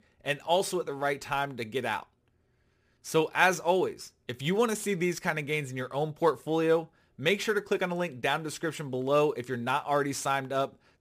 and also at the right time to get out. So as always, if you want to see these kind of gains in your own portfolio, make sure to click on the link down description below if you're not already signed up.